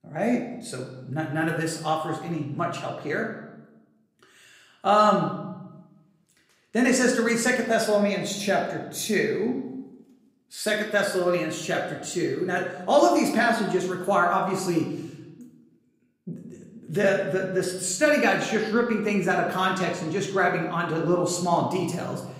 All right. So n- none of this offers any much help here um then it says to read second thessalonians chapter two second thessalonians chapter two now all of these passages require obviously the, the the study guide is just ripping things out of context and just grabbing onto little small details